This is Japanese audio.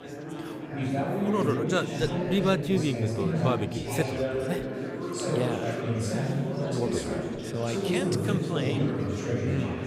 River tubing to barbecue set that. Yeah. So I can't complain. Um.